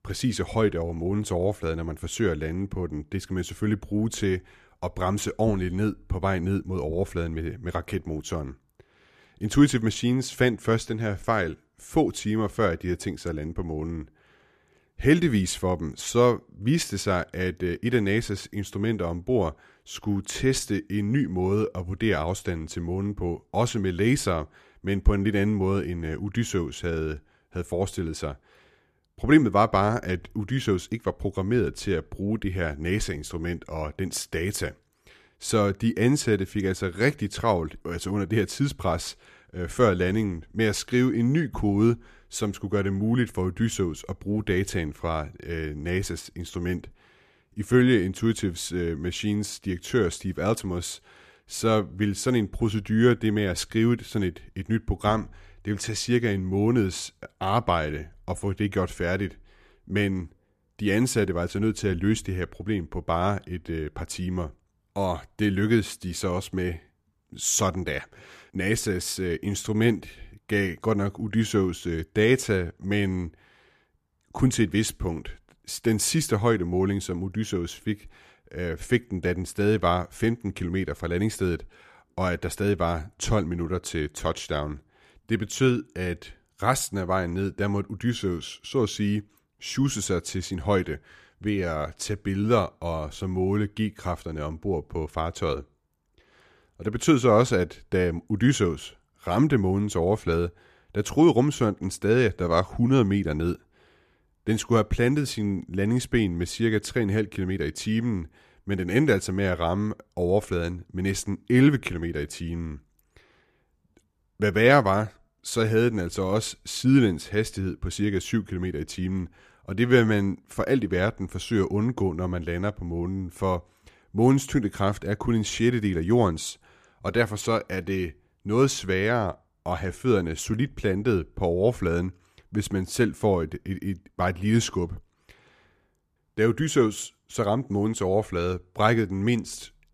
præcise højde over månens overflade, når man forsøger at lande på den. Det skal man selvfølgelig bruge til at bremse ordentligt ned på vej ned mod overfladen med, med raketmotoren. Intuitive Machines fandt først den her fejl få timer før, at de havde tænkt sig at lande på månen. Heldigvis for dem, så viste det sig, at et af NASA's instrumenter ombord skulle teste en ny måde at vurdere afstanden til månen på, også med laser, men på en lidt anden måde, end Odysseus havde forestillet sig. Problemet var bare, at Odysseus ikke var programmeret til at bruge det her NASA-instrument og dens data. Så de ansatte fik altså rigtig travlt altså under det her tidspres før landingen med at skrive en ny kode som skulle gøre det muligt for Odysseus at bruge dataen fra NASAs instrument. Ifølge Intuitives Machines direktør Steve Altmos, så vil sådan en procedure det med at skrive sådan et et nyt program det vil tage cirka en måneds arbejde at få det gjort færdigt. Men de ansatte var altså nødt til at løse det her problem på bare et par timer. Og det lykkedes de så også med sådan der. NASA's instrument gav godt nok Odysseus data, men kun til et vist punkt. Den sidste højde måling, som Odysseus fik, fik den, da den stadig var 15 km fra landingsstedet, og at der stadig var 12 minutter til touchdown. Det betød, at resten af vejen ned, der måtte Odysseus, så at sige, susse sig til sin højde ved at tage billeder og så måle g kræfterne ombord på fartøjet. Og det betød så også, at da Odysseus ramte månens overflade, der troede rumsønden stadig, der var 100 meter ned. Den skulle have plantet sin landingsben med cirka 3,5 km i timen, men den endte altså med at ramme overfladen med næsten 11 km i timen. Hvad værre var, så havde den altså også sidelæns hastighed på cirka 7 km i timen, og det vil man for alt i verden forsøge at undgå, når man lander på månen, for månens tyngdekraft er kun en sjettedel af jordens, og derfor så er det noget sværere at have fødderne solidt plantet på overfladen, hvis man selv får et, et, et bare et lille skub. Da Odysseus så ramte månens overflade, brækkede den mindst